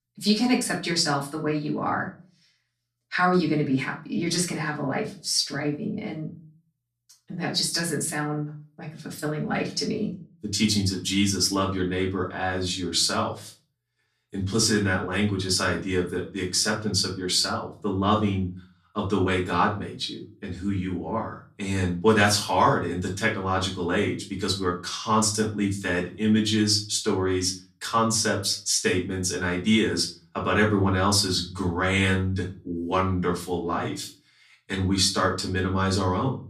if you can't accept yourself the way you are, how are you going to be happy you're just going to have a life striving and, and that just doesn't sound like a fulfilling life to me the teachings of jesus love your neighbor as yourself implicit in that language is the idea of the, the acceptance of yourself the loving of the way god made you and who you are and boy, that's hard in the technological age because we're constantly fed images stories concepts statements and ideas about everyone else's grand, wonderful life. And we start to minimize our own